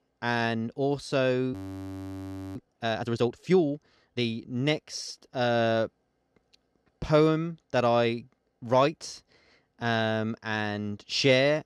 and also, uh, as a result, fuel the next uh, poem that I write. Um, and share